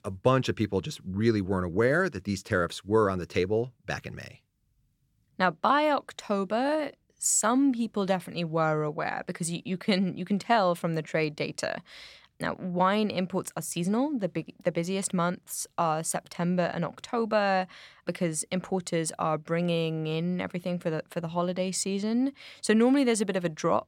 a bunch of people just really weren't aware that these tariffs were on the table back in May. Now, by October, some people definitely were aware, because you, you can you can tell from the trade data. Now, wine imports are seasonal. the big, The busiest months are September and October because importers are bringing in everything for the for the holiday season. So normally, there's a bit of a